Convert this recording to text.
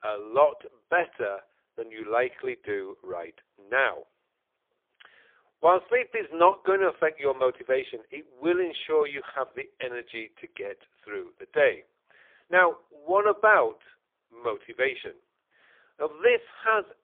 a lot better than you likely do right now. While sleep is not going to affect your motivation, it will ensure you have the energy to get through the day. Now, what about motivation? Now, this has